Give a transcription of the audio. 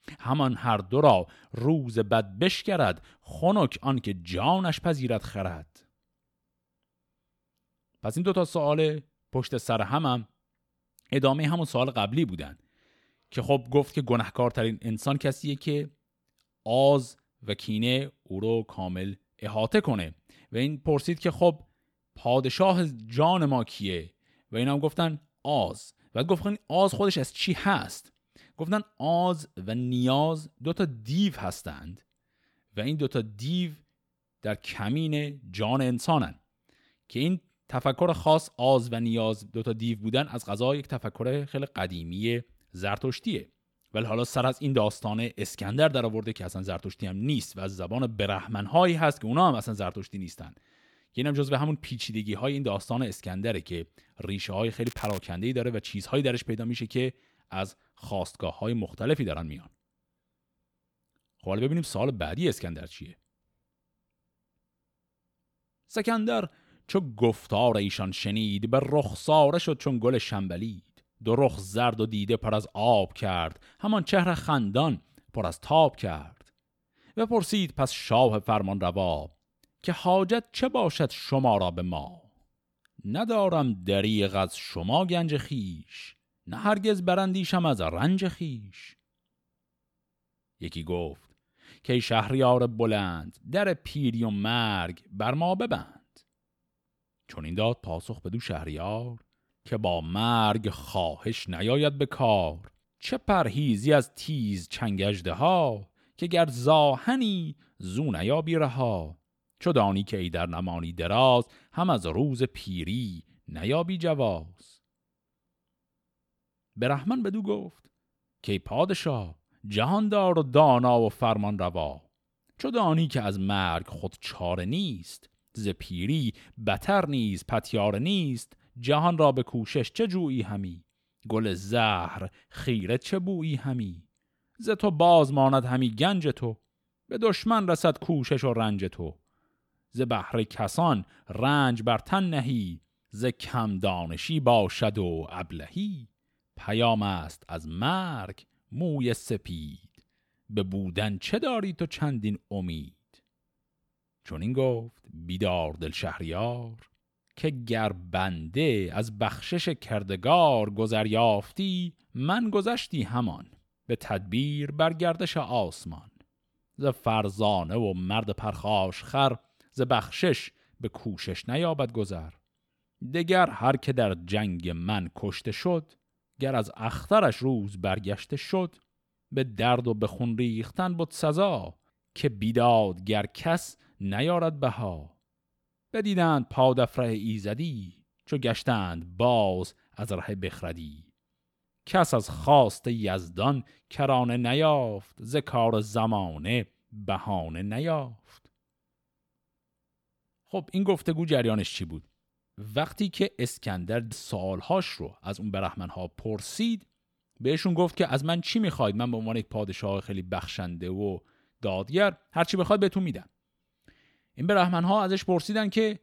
همان هر دو را روز بد بشکرد خنک آنکه جانش پذیرت خرد پس این دوتا تا سوال پشت سر همم ادامه همون سوال قبلی بودن که خب گفت که گناهکار ترین انسان کسیه که آز و کینه او رو کامل احاطه کنه و این پرسید که خب پادشاه جان ما کیه و اینا هم گفتن آز و گفتن آز خودش از چی هست گفتن آز و نیاز دوتا دیو هستند و این دوتا دیو در کمین جان انسانند که این تفکر خاص آز و نیاز دوتا دیو بودن از غذا یک تفکر خیلی قدیمی زرتشتیه ولی حالا سر از این داستان اسکندر در آورده که اصلا زرتشتی هم نیست و از زبان برهمن هایی هست که اونا هم اصلا زرتشتی نیستن که یعنی این به همون پیچیدگی های این داستان اسکندره که ریشه های خیلی پراکنده ای داره و چیزهایی درش پیدا میشه که از خواستگاه های مختلفی دارن میان خب حالا ببینیم سال بعدی اسکندر چیه سکندر چو گفتار ایشان شنید به رخساره شد چون گل شنبلید در رخ زرد و دیده پر از آب کرد همان چهره خندان پر از تاب کرد و پرسید پس شاه فرمان روا که حاجت چه باشد شما را به ما ندارم دریغ از شما گنج خیش نه هرگز برندیش هم از رنج خیش؟ یکی گفت: که ای شهریار بلند در پیری و مرگ بر ما ببند چون این داد پاسخ به دو شهریار که با مرگ خواهش نیاید به کار چه پرهیزی از تیز چنگشده ها که گر زاهنی زو بیره ها چودانی که ای در نمانی دراز هم از روز پیری نیابی جواز؟ برحمان بدو گفت که پادشاه جهاندار و دانا و فرمان روا چو دانی که از مرگ خود چاره نیست ز پیری بتر نیست پتیار نیست جهان را به کوشش چه جویی همی گل زهر خیره چه بویی همی ز تو باز ماند همی گنج تو به دشمن رسد کوشش و رنج تو ز بحر کسان رنج بر تن نهی ز کم دانشی باشد و ابلهی پیام است از مرگ موی سپید به بودن چه داری تو چندین امید؟ چون این گفت بیدار دل شهریار که گر بنده از بخشش کردگار یافتی من گذشتی همان به تدبیر برگردش آسمان ز فرزانه و مرد پرخاشخر ز بخشش به کوشش نیابد گذر دگر هر که در جنگ من کشته شد گر از اخترش روز برگشته شد به درد و به خون ریختن بود سزا که بیداد گر کس نیارد بها بدیدند پادفره ایزدی چو گشتند باز از ره بخردی کس از خاست یزدان کرانه نیافت ز کار زمانه بهانه نیافت خب این گفتگو جریانش چی بود؟ وقتی که اسکندر سالهاش رو از اون برحمن ها پرسید بهشون گفت که از من چی میخواید من به عنوان یک پادشاه خیلی بخشنده و دادگر هرچی بخواید بهتون میدم این برحمن ها ازش پرسیدن